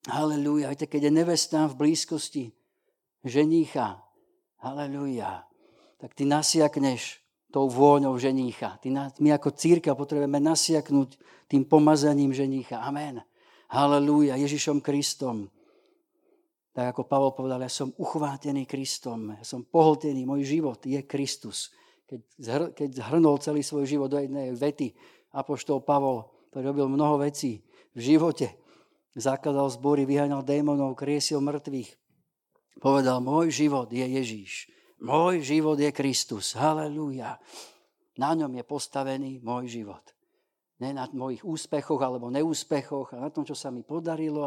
Halelúja. keď je nevesta v blízkosti ženícha. Haleluja. Tak ty nasiakneš tou vôňou ženícha. My ako círka potrebujeme nasiaknúť tým pomazaním ženícha. Amen. Haleluja, Ježišom Kristom. Tak ako Pavel povedal, ja som uchvátený Kristom. Ja som pohltený. Môj život je Kristus. Keď zhrnul celý svoj život do jednej vety, Apoštol Pavol, ktorý robil mnoho vecí v živote. Zakladal zbory, vyhaňal démonov, kriesil mŕtvych. Povedal, môj život je Ježíš. Môj život je Kristus. Haleluja. Na ňom je postavený môj život. Ne na mojich úspechoch alebo neúspechoch a ale na tom, čo sa mi podarilo